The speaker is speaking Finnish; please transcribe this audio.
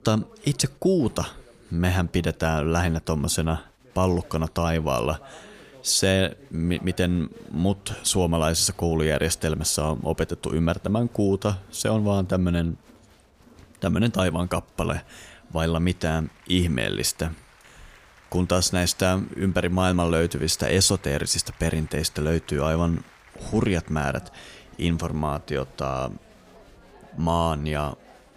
itse kuuta mehän pidetään lähinnä tuommoisena pallukkana taivaalla. Se, m- miten mut suomalaisessa koulujärjestelmässä on opetettu ymmärtämään kuuta, se on vaan tämmöinen tämmönen, tämmönen taivaan kappale vailla mitään ihmeellistä. Kun taas näistä ympäri maailman löytyvistä esoteerisista perinteistä löytyy aivan hurjat määrät informaatiota maan ja